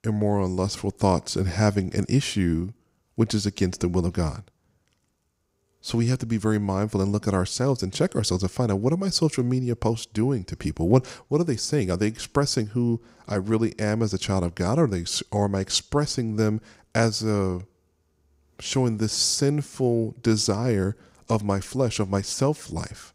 immoral and lustful thoughts and having an issue which is against the will of God. So we have to be very mindful and look at ourselves and check ourselves and find out what are my social media posts doing to people? What what are they saying? Are they expressing who I really am as a child of God, or are they, or am I expressing them as a showing this sinful desire of my flesh of my self life,